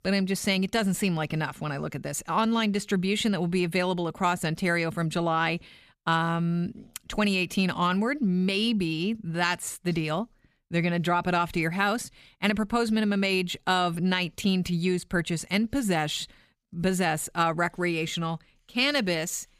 but I'm just saying it doesn't seem like enough when I look at this. Online distribution that will be available across Ontario from July um, 2018 onward, maybe that's the deal. They're going to drop it off to your house, and a proposed minimum age of 19 to use, purchase, and possess, possess uh, recreational cannabis